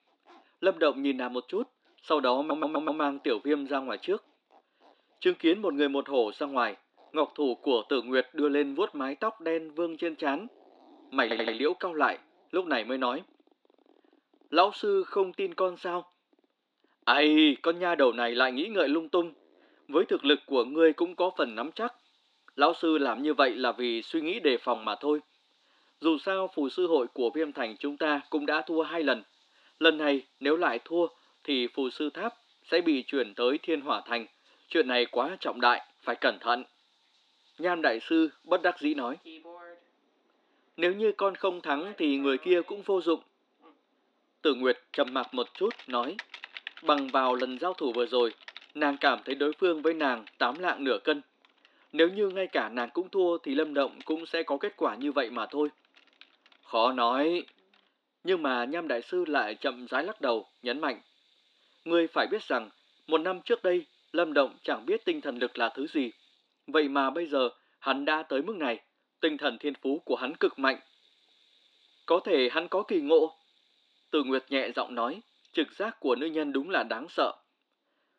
Lâm Động nhìn nàng một chút, sau đó mang tiểu viêm ra ngoài trước. Chứng kiến một người một hổ ra ngoài, ngọc thủ của tử nguyệt đưa lên vuốt mái tóc đen vương trên chán. Mảy liễu cao lại, lúc này mới nói lão sư không tin con sao ai con nha đầu này lại nghĩ ngợi lung tung với thực lực của ngươi cũng có phần nắm chắc lão sư làm như vậy là vì suy nghĩ đề phòng mà thôi dù sao phù sư hội của viêm thành chúng ta cũng đã thua hai lần lần này nếu lại thua thì phù sư tháp sẽ bị chuyển tới thiên hỏa thành chuyện này quá trọng đại phải cẩn thận nham đại sư bất đắc dĩ nói nếu như con không thắng thì người kia cũng vô dụng. Tử Nguyệt trầm mặc một chút nói, bằng vào lần giao thủ vừa rồi, nàng cảm thấy đối phương với nàng tám lạng nửa cân. nếu như ngay cả nàng cũng thua thì Lâm Động cũng sẽ có kết quả như vậy mà thôi. khó nói. nhưng mà nhâm đại sư lại chậm rãi lắc đầu nhấn mạnh, người phải biết rằng một năm trước đây Lâm Động chẳng biết tinh thần lực là thứ gì, vậy mà bây giờ hắn đã tới mức này tinh thần thiên phú của hắn cực mạnh. Có thể hắn có kỳ ngộ. Từ Nguyệt nhẹ giọng nói, trực giác của nữ nhân đúng là đáng sợ.